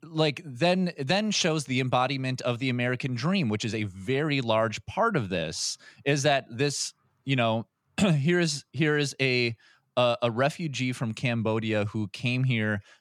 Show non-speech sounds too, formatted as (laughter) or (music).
like then then shows the embodiment of the american dream which is a very large part of this is that this you know (clears throat) here is here is a, a a refugee from cambodia who came here